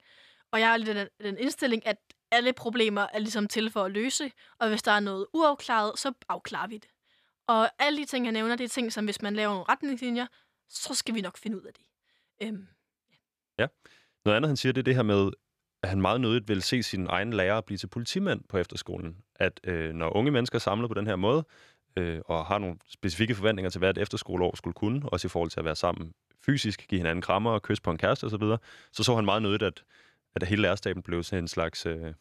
Og jeg har lidt den indstilling, at alle problemer er ligesom til for at løse, og hvis der er noget uafklaret, så afklarer vi det. Og alle de ting, jeg nævner, det er ting, som hvis man laver nogle retningslinjer, så skal vi nok finde ud af det. Øhm, ja. Ja. Noget andet, han siger, det er det her med, at han meget nødigt vil se sin egen lærer blive til politimand på efterskolen. At øh, når unge mennesker er på den her måde, øh, og har nogle specifikke forventninger til, hvad et efterskoleår skulle kunne, også i forhold til at være sammen fysisk, give hinanden krammer og kysse på en kæreste osv., så så så han meget nødigt, at, at hele lærerstaben blev til en slags